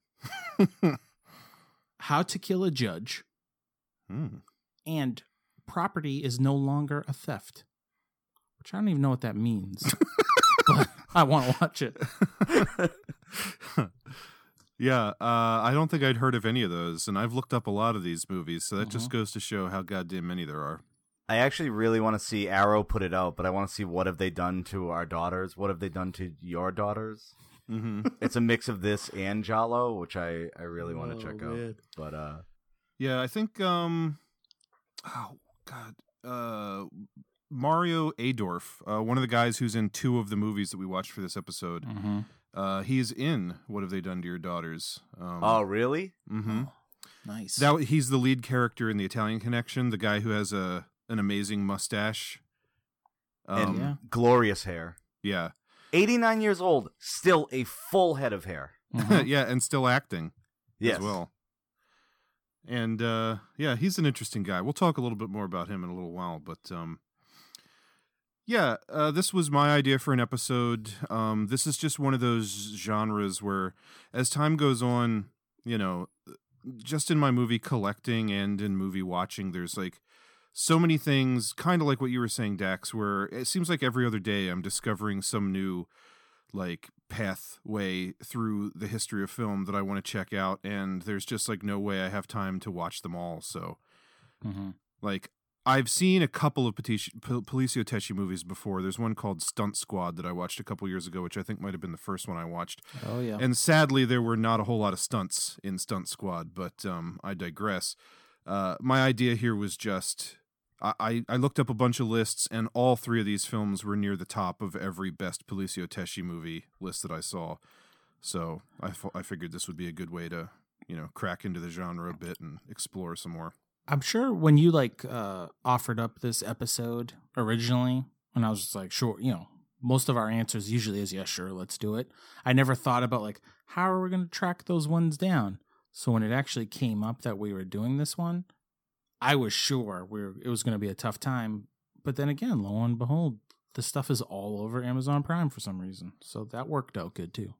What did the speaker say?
How to kill a judge. Mm. And Property is no longer a theft. Which i don't even know what that means but i want to watch it yeah uh, i don't think i'd heard of any of those and i've looked up a lot of these movies so that uh-huh. just goes to show how goddamn many there are i actually really want to see arrow put it out but i want to see what have they done to our daughters what have they done to your daughters mm-hmm. it's a mix of this and jallo which i, I really oh, want to check oh, out weird. but uh... yeah i think um oh god uh... Mario Adorf, uh, one of the guys who's in two of the movies that we watched for this episode, mm-hmm. uh, he's in. What have they done to your daughters? Um, oh, really? Mm-hmm. Oh, nice. That he's the lead character in the Italian Connection, the guy who has a an amazing mustache, um, and, yeah. glorious hair. Yeah, eighty nine years old, still a full head of hair. Mm-hmm. yeah, and still acting yes. as well. And uh, yeah, he's an interesting guy. We'll talk a little bit more about him in a little while, but um. Yeah, uh, this was my idea for an episode. Um, this is just one of those genres where, as time goes on, you know, just in my movie collecting and in movie watching, there's like so many things, kind of like what you were saying, Dax. Where it seems like every other day, I'm discovering some new, like, pathway through the history of film that I want to check out, and there's just like no way I have time to watch them all. So, mm-hmm. like. I've seen a couple of Policio Petit- Teschi movies before. There's one called "Stunt Squad" that I watched a couple years ago, which I think might have been the first one I watched. Oh yeah. And sadly, there were not a whole lot of stunts in Stunt Squad, but um, I digress. Uh, my idea here was just I-, I-, I looked up a bunch of lists, and all three of these films were near the top of every best Policio Teschi movie list that I saw. So I, f- I figured this would be a good way to, you know, crack into the genre a bit and explore some more i'm sure when you like uh offered up this episode originally and i was just like sure you know most of our answers usually is yes yeah, sure let's do it i never thought about like how are we going to track those ones down so when it actually came up that we were doing this one i was sure we we're it was going to be a tough time but then again lo and behold the stuff is all over amazon prime for some reason so that worked out good too